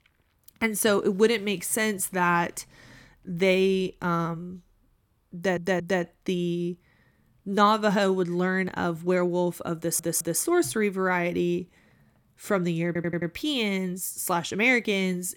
And so it wouldn't make sense that they, um, that the Navajo would learn of werewolf of the sorcery variety from the Europeans slash Americans